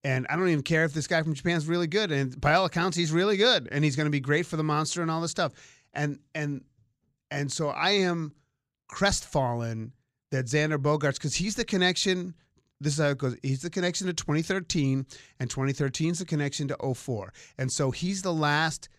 And I don't even care if this guy from Japan is really good, and by all accounts he's really good, and he's going to be great for the monster and all this stuff, and and and so I am crestfallen that Xander Bogarts because he's the connection. This is how it goes. He's the connection to 2013, and 2013 the connection to 04, and so he's the last